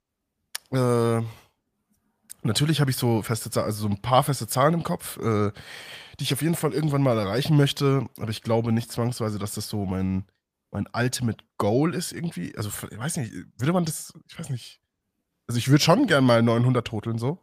äh, natürlich habe ich so feste also so ein paar feste Zahlen im Kopf, äh, die ich auf jeden Fall irgendwann mal erreichen möchte, aber ich glaube nicht zwangsweise, dass das so mein, mein Ultimate Goal ist irgendwie. Also, ich weiß nicht, würde man das, ich weiß nicht, also ich würde schon gerne mal 900 toteln, so,